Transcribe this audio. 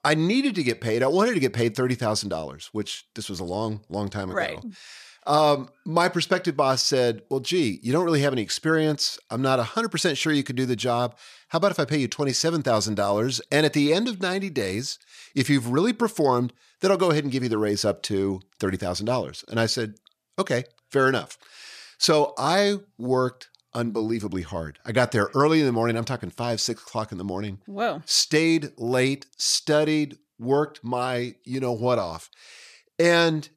I needed to get paid. I wanted to get paid $30,000, which this was a long, long time ago. Right. Um, my prospective boss said, Well, gee, you don't really have any experience. I'm not 100% sure you could do the job. How about if I pay you $27,000? And at the end of 90 days, if you've really performed, then I'll go ahead and give you the raise up to $30,000. And I said, Okay, fair enough. So I worked unbelievably hard i got there early in the morning i'm talking five six o'clock in the morning wow stayed late studied worked my you know what off and